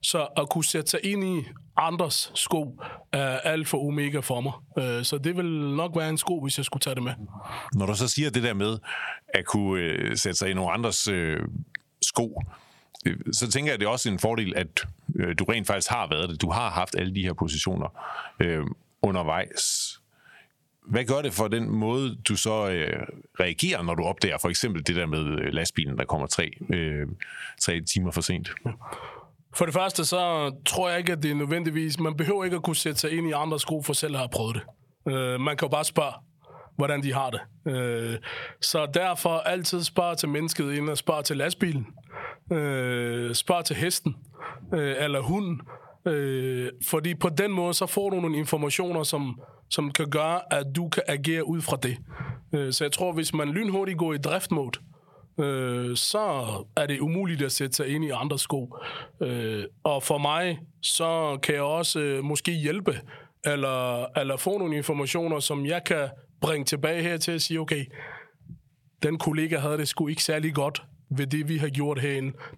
Så at kunne sætte sig ind i andres sko er alt for omega for mig. Så det vil nok være en sko, hvis jeg skulle tage det med. Når du så siger, det der med at kunne sætte sig ind i nogle andres øh, sko, så tænker jeg, at det er også en fordel, at du rent faktisk har været det. Du har haft alle de her positioner øh, undervejs. Hvad gør det for den måde, du så øh, reagerer, når du opdager for eksempel det der med lastbilen, der kommer tre, øh, tre timer for sent? For det første, så tror jeg ikke, at det er nødvendigvis... Man behøver ikke at kunne sætte sig ind i andres sko for selv at have prøvet det. Øh, man kan jo bare spørge, hvordan de har det. Øh, så derfor altid spare til mennesket, inden at spare til lastbilen. Øh, Spar til hesten øh, eller hunden. Øh, fordi på den måde, så får du nogle informationer, som som kan gøre, at du kan agere ud fra det. Så jeg tror, at hvis man lynhurtigt går i driftmode, så er det umuligt at sætte sig ind i andres sko. Og for mig, så kan jeg også måske hjælpe, eller, eller få nogle informationer, som jeg kan bringe tilbage her til at sige, okay, den kollega havde det sgu ikke særlig godt ved det, vi har gjort herinde.